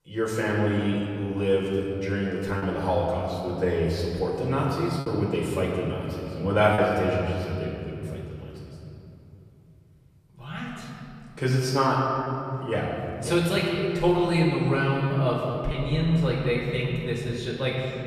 your family lived during the time of the Holocaust, would they support the Nazis or would they fight the Nazis? And without hesitation, she said they they would fight the Nazis. What? Because it's not. Yeah. So yeah. it's like totally in the realm of opinions like they think this is just like